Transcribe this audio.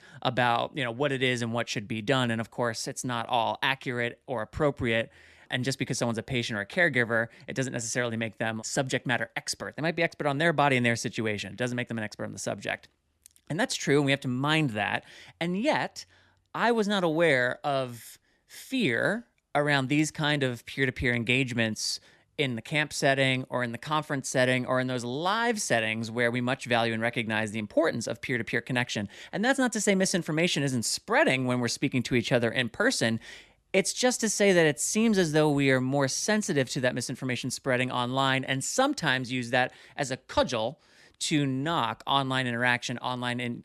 about, you know, what it is and what should be done. And of course it's not all accurate or appropriate. And just because someone's a patient or a caregiver, it doesn't necessarily make them subject matter expert. They might be expert on their body and their situation. It doesn't make them an expert on the subject. And that's true. And we have to mind that. And yet I was not aware of fear around these kind of peer-to-peer engagements in the camp setting or in the conference setting or in those live settings where we much value and recognize the importance of peer-to-peer connection and that's not to say misinformation isn't spreading when we're speaking to each other in person it's just to say that it seems as though we are more sensitive to that misinformation spreading online and sometimes use that as a cudgel to knock online interaction online